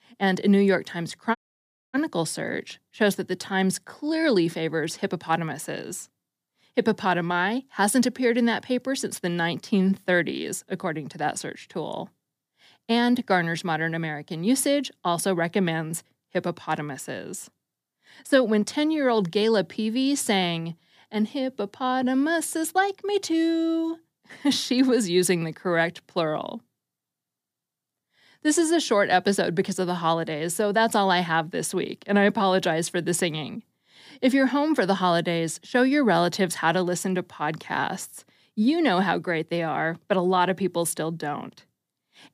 and a New York Times Chronicle search shows that the Times clearly favors hippopotamuses. Hippopotami hasn't appeared in that paper since the 1930s, according to that search tool. And Garner's Modern American Usage also recommends hippopotamuses. So when 10-year-old Gayla Peavy sang, and hippopotamus like me too, she was using the correct plural this is a short episode because of the holidays so that's all i have this week and i apologize for the singing if you're home for the holidays show your relatives how to listen to podcasts you know how great they are but a lot of people still don't